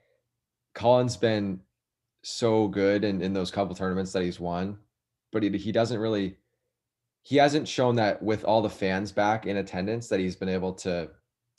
colin has been so good in, in those couple of tournaments that he's won, but he, he doesn't really—he hasn't shown that with all the fans back in attendance that he's been able to,